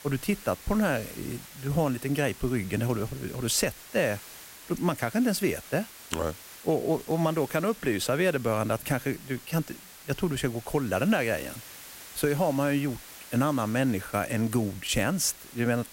har du tittat på den här, du har en liten grej på ryggen, har du, har du, har du sett det? Man kanske inte ens vet det. Om och, och, och man då kan upplysa vederbörande att, kanske du kan inte, jag tror du ska gå och kolla den där grejen. Så har man ju gjort en annan människa en god tjänst. Jag menar,